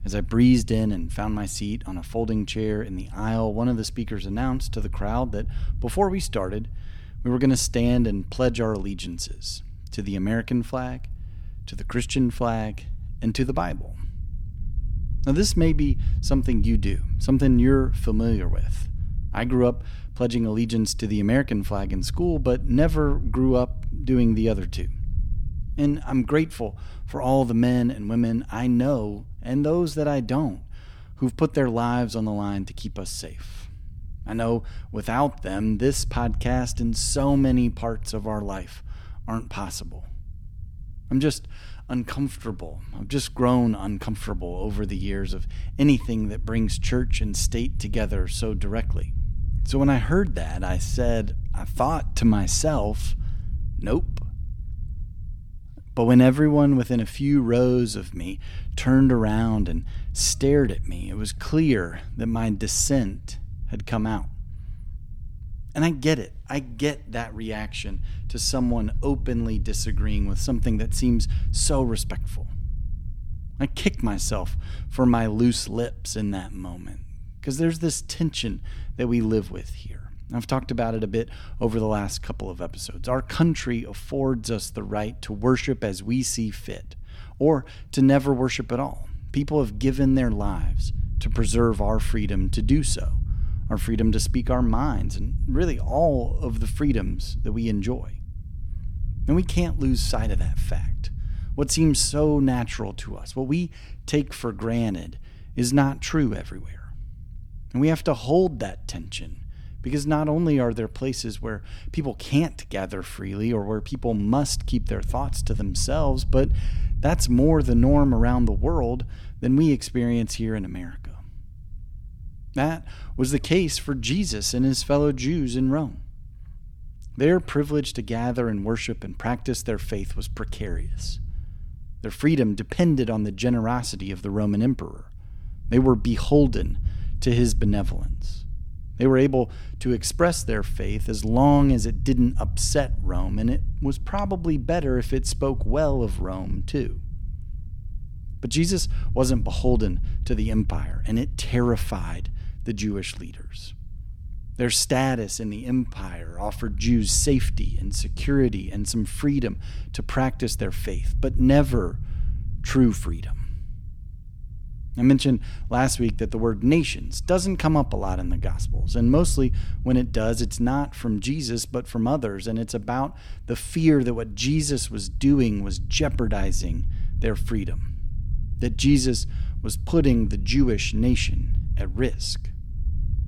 As I breezed in and found my seat on a folding chair in the aisle, one of the speakers announced to the crowd that before we started, we were going to stand and pledge our allegiances to the American flag, to the Christian flag, and to the Bible. Now, this may be something you do, something you're familiar with. I grew up pledging allegiance to the American flag in school, but never grew up doing the other two. And I'm grateful for all the men and women I know and those that I don't who've put their lives on the line to keep us safe. I know without them, this podcast and so many parts of our life aren't possible. I'm just uncomfortable. I've just grown uncomfortable over the years of anything that brings church and state together so directly. So when I heard that, I said, I thought to myself, nope. But when everyone within a few rows of me turned around and stared at me, it was clear that my dissent. Had come out. And I get it. I get that reaction to someone openly disagreeing with something that seems so respectful. I kick myself for my loose lips in that moment because there's this tension that we live with here. I've talked about it a bit over the last couple of episodes. Our country affords us the right to worship as we see fit or to never worship at all. People have given their lives to preserve our freedom to do so. Our freedom to speak our minds, and really all of the freedoms that we enjoy. And we can't lose sight of that fact. What seems so natural to us, what we take for granted, is not true everywhere. And we have to hold that tension because not only are there places where people can't gather freely or where people must keep their thoughts to themselves, but that's more the norm around the world than we experience here in America. That was the case for Jesus and his fellow Jews in Rome. Their privilege to gather and worship and practice their faith was precarious. Their freedom depended on the generosity of the Roman emperor. They were beholden to his benevolence. They were able to express their faith as long as it didn't upset Rome, and it was probably better if it spoke well of Rome, too. But Jesus wasn't beholden to the empire, and it terrified the Jewish leaders. Their status in the empire offered Jews safety and security and some freedom to practice their faith, but never true freedom. I mentioned last week that the word nations doesn't come up a lot in the Gospels, and mostly when it does, it's not from Jesus, but from others, and it's about the fear that what Jesus was doing was jeopardizing their freedom. That Jesus was putting the Jewish nation at risk.